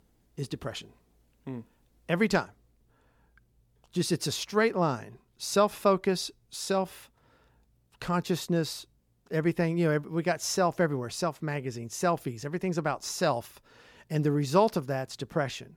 is depression mm. every time just it's a straight line self focus self consciousness everything you know we got self everywhere self magazine selfies everything's about self and the result of that's depression